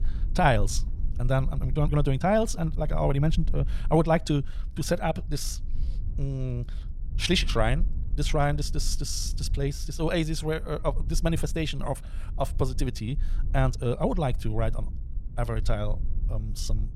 tiles and then i'm, I'm going to doing tiles and like i already mentioned uh, i would like to to set up this um, shrine, this shrine, this this this this place, this oasis where uh, of this manifestation of, of positivity, and uh, I would like to write on every tile, um, some